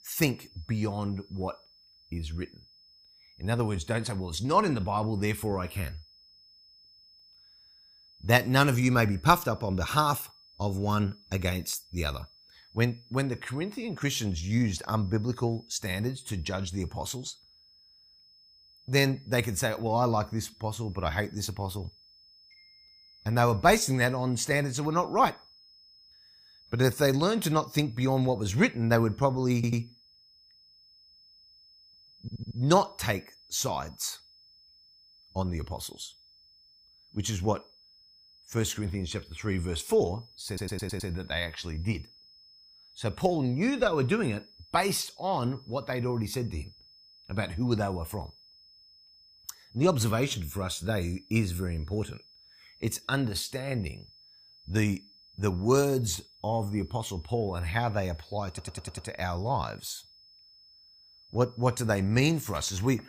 think beyond what is written. In other words, don't say, well, it's not in the Bible, therefore I can. That none of you may be puffed up on behalf of one against the other. When, when the Corinthian Christians used unbiblical standards to judge the apostles, then they could say, well, I like this apostle, but I hate this apostle. And they were basing that on standards that were not right. But if they learned to not think beyond what was written, they would probably not take sides on the apostles, which is what 1 Corinthians chapter 3, verse 4 said that they actually did. So Paul knew they were doing it based on what they'd already said to him about who they were from. And the observation for us today is very important. It's understanding. The the words of the apostle Paul and how they apply to our lives. What what do they mean for us as we,